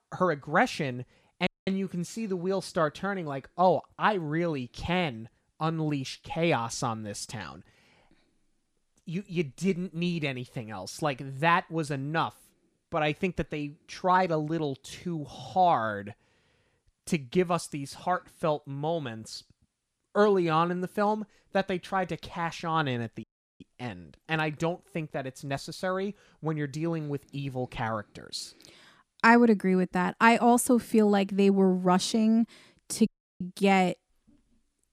her aggression and you can see the wheels start turning like oh i really can unleash chaos on this town you, you didn't need anything else. Like that was enough. But I think that they tried a little too hard to give us these heartfelt moments early on in the film that they tried to cash on in at the end. And I don't think that it's necessary when you're dealing with evil characters. I would agree with that. I also feel like they were rushing to get